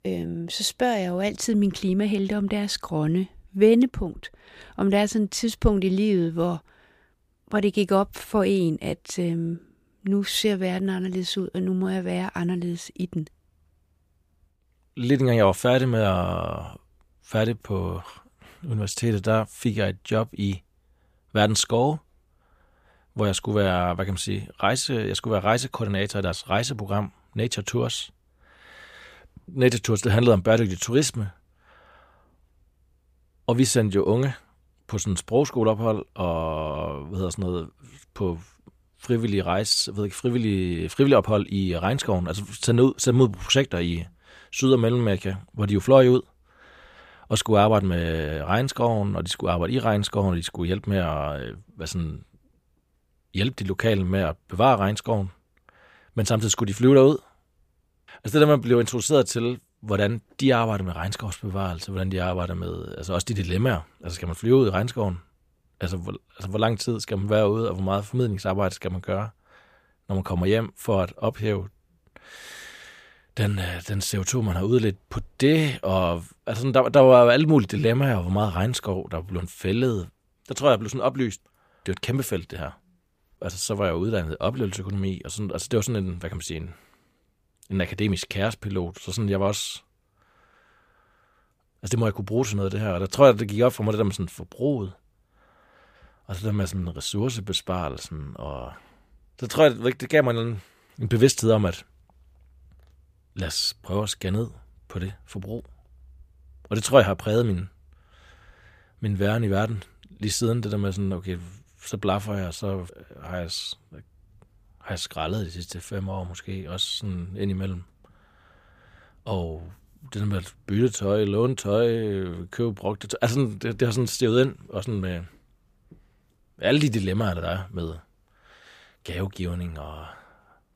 øhm, så spørger jeg jo altid min klimahelte om deres grønne vendepunkt. Om der er sådan et tidspunkt i livet, hvor, hvor det gik op for en, at øh, nu ser verden anderledes ud, og nu må jeg være anderledes i den. Lidt en gang, jeg var færdig med at færdig på universitetet, der fik jeg et job i verdens skove, hvor jeg skulle være, hvad kan man sige, rejse, jeg skulle være rejsekoordinator i deres rejseprogram, Nature Tours. Nature Tours, det handlede om bæredygtig turisme, og vi sendte jo unge på sådan en sprogskoleophold, og hvad hedder sådan noget, på frivillig rejse, jeg ved ikke, frivillig, ophold i regnskoven, altså sendte ud, sende ud på projekter i Syd- og hvor de jo fløj ud, og skulle arbejde med regnskoven, og de skulle arbejde i regnskoven, og de skulle hjælpe med at, hvad sådan, hjælpe de lokale med at bevare regnskoven, men samtidig skulle de flyve derud. Altså det der, man blev introduceret til, hvordan de arbejder med regnskovsbevarelse, hvordan de arbejder med, altså også de dilemmaer. Altså, skal man flyve ud i regnskoven? Altså, hvor, altså hvor lang tid skal man være ude, og hvor meget formidlingsarbejde skal man gøre, når man kommer hjem for at ophæve den, den CO2, man har udledt på det? Og, altså, der, der var alle mulige dilemmaer, hvor meget regnskov, der blev en fældet. Der tror jeg, jeg blev sådan oplyst. Det er et kæmpe felt, det her. Altså, så var jeg uddannet i og sådan, altså, det var sådan en, hvad kan man sige, en, en akademisk kærespilot, så sådan, jeg var også... Altså, det må jeg kunne bruge til noget af det her. Og der tror jeg, det gik op for mig, det der med sådan forbruget. Og så det der med sådan ressourcebesparelsen. Og så tror jeg, det gav mig en, en bevidsthed om, at lad os prøve at skære ned på det forbrug. Og det tror jeg har præget min, min væren i verden. Lige siden det der med sådan, okay, så blaffer jeg, og så har jeg har jeg skrællet de sidste fem år måske, også sådan ind imellem. Og det er sådan, at bytte tøj, låne tøj, altså det, det, har sådan stivet ind, og sådan med alle de dilemmaer, der er med gavegivning og